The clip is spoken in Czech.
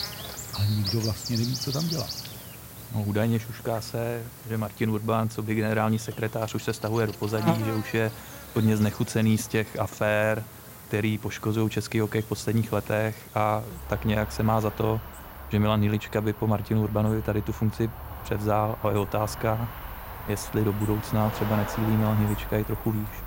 ale nikdo vlastně neví, co tam dělá. Údajně no, šušká se, že Martin Urban, co by generální sekretář, už se stahuje do pozadí, že už je hodně znechucený z těch afér, který poškozují český hokej v posledních letech, a tak nějak se má za to, že Milan Nilička by po Martinu Urbanovi tady tu funkci převzal, ale je otázka, jestli do budoucna třeba necílí Milan i trochu výš.